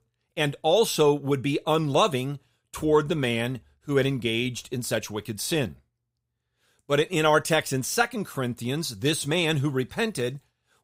and also would be unloving toward the man who had engaged in such wicked sin. But in our text in Second Corinthians, this man who repented